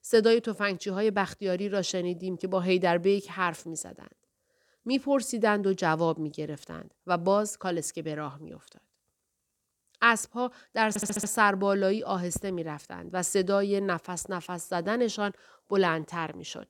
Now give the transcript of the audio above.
صدای توفنگچی های بختیاری را شنیدیم که با هیدر بیک حرف میزدند. میپرسیدند و جواب میگرفتند و باز کالسکه به راه میافتاد. اسبها در سربالایی آهسته میرفتند و صدای نفس نفس زدنشان بلندتر می